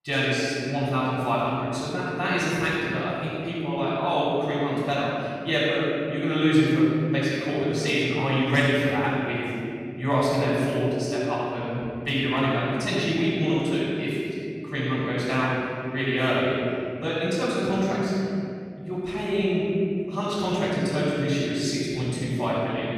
Dernis one thousand five hundred. So that that is a factor that I think people are like, "Oh, Cream Hunt's better." Yeah, but you're going to lose him for basically quarter of the season are you ready for that with you're asking them for to step up and be the running back potentially week 1 or 2 if cream hunt goes down really early but in terms of contracts you're paying hunt's contract in total this year is 6.25 million